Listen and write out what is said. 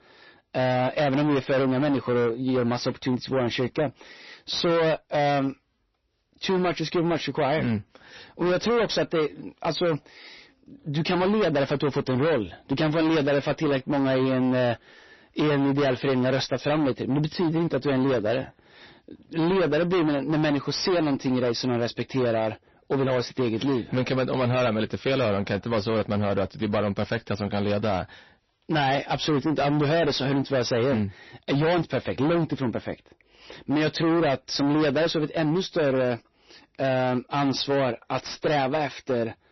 även om vi är för unga människor och ger dem massa opportunities i våran kyrka. Så... Um, too much is too much required. Mm. Och jag tror också att det, alltså... Du kan vara ledare för att du har fått en roll. Du kan vara en ledare för att tillräckligt många i en, i en ideell förening har röstat fram dig till. Men det betyder inte att du är en ledare. Ledare blir när människor ser någonting i dig som de respekterar och vill ha i sitt eget liv. Men kan man, om man hör det här med lite fel öron, kan det inte vara så att man hör att det är bara de perfekta som kan leda? Nej, absolut inte. Om du hör det så hör du inte vad jag säger. Mm. Jag är inte perfekt, långt ifrån perfekt. Men jag tror att som ledare så har vi ett ännu större eh, ansvar att sträva efter